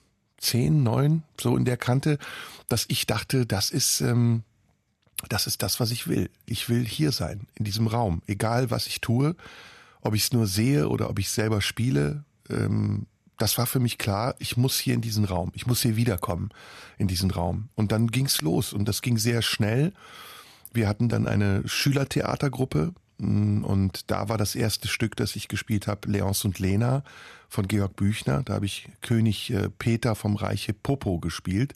Zehn, neun, so in der Kante, dass ich dachte, das ist. Ähm, das ist das, was ich will. Ich will hier sein, in diesem Raum. Egal, was ich tue, ob ich es nur sehe oder ob ich selber spiele, ähm, das war für mich klar, ich muss hier in diesen Raum. Ich muss hier wiederkommen. In diesen Raum. Und dann ging es los und das ging sehr schnell. Wir hatten dann eine Schülertheatergruppe und da war das erste Stück, das ich gespielt habe, Leons und Lena von Georg Büchner. Da habe ich König Peter vom Reiche Popo gespielt.